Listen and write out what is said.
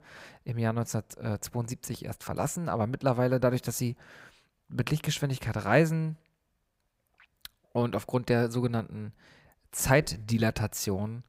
im Jahr 1972 erst verlassen, aber mittlerweile, dadurch, dass sie mit Lichtgeschwindigkeit reisen und aufgrund der sogenannten Zeitdilatation,